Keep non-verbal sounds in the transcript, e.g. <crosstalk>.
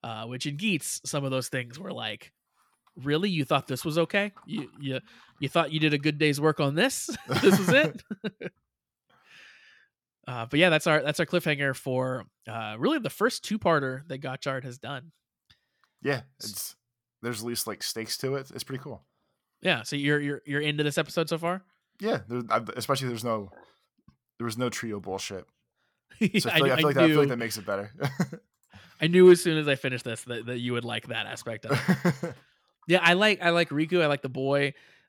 which in Geats, some of those things were like really you thought this was okay you you, you thought you did a good day's work on this <laughs> this is it <laughs> Uh but yeah that's our that's our cliffhanger for uh really the first two-parter that Gotchard has done. Yeah, it's there's at least like stakes to it. It's pretty cool. Yeah, so you're you're you're into this episode so far? Yeah, there, especially there's no there was no trio bullshit so i feel like that makes it better <laughs> i knew as soon as i finished this that, that you would like that aspect of it <laughs> yeah i like i like riku i like the boy